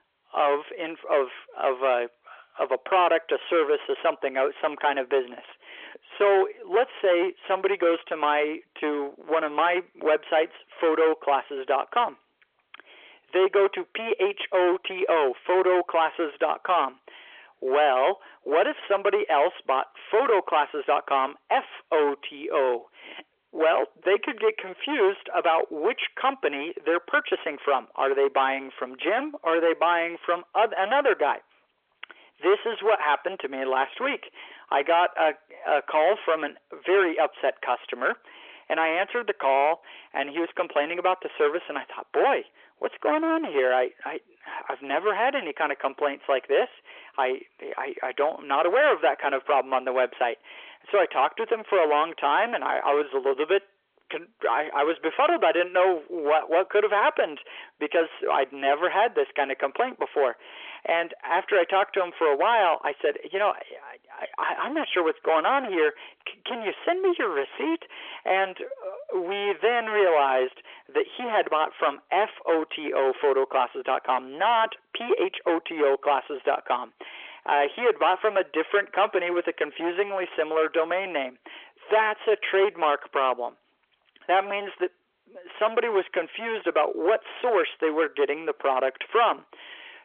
of inf- of of a uh, of a product, a service, or something, some kind of business. So let's say somebody goes to my to one of my websites, photoclasses.com. They go to p h o t o photoclasses.com. Well, what if somebody else bought photoclasses.com f o t o? Well, they could get confused about which company they're purchasing from. Are they buying from Jim? Or are they buying from another guy? This is what happened to me last week. I got a, a call from a very upset customer. And I answered the call. And he was complaining about the service. And I thought, boy, what's going on here? I, I I've never had any kind of complaints like this. I I, I don't I'm not aware of that kind of problem on the website. And so I talked with him for a long time. And I, I was a little bit i was befuddled i didn't know what, what could have happened because i'd never had this kind of complaint before and after i talked to him for a while i said you know I, I, i'm not sure what's going on here C- can you send me your receipt and we then realized that he had bought from f-o-t-o photo not p-h-o-t-o classes.com uh, he had bought from a different company with a confusingly similar domain name that's a trademark problem that means that somebody was confused about what source they were getting the product from.